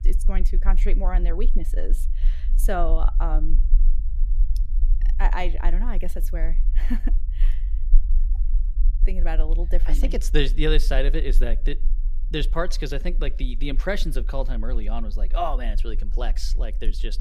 it's going to concentrate more on their weaknesses. So um I I, I don't know. I guess that's where. about it a little different. i think it's there's the other side of it is that th- there's parts because i think like the the impressions of call time early on was like oh man it's really complex like there's just